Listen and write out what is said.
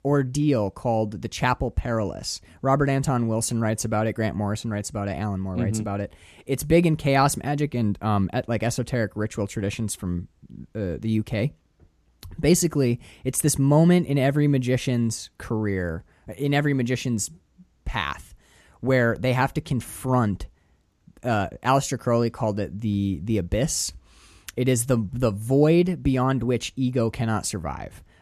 ordeal called the chapel perilous robert anton wilson writes about it grant morrison writes about it alan moore mm-hmm. writes about it it's big in chaos magic and um, at, like esoteric ritual traditions from uh, the uk basically it's this moment in every magician's career in every magician's path where they have to confront, uh, Alistair Crowley called it the the abyss. It is the the void beyond which ego cannot survive.